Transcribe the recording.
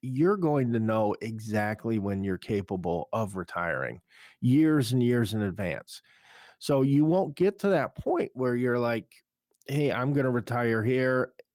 you're going to know exactly when you're capable of retiring years and years in advance. So, you won't get to that point where you're like, hey, I'm going to retire here.